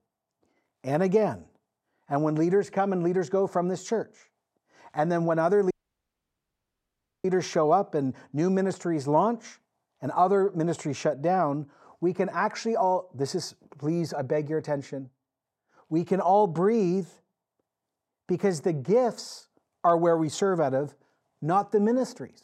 and again. And when leaders come and leaders go from this church, and then when other leaders show up and new ministries launch and other ministries shut down, we can actually all, this is, please, I beg your attention, we can all breathe because the gifts are where we serve out of, not the ministries.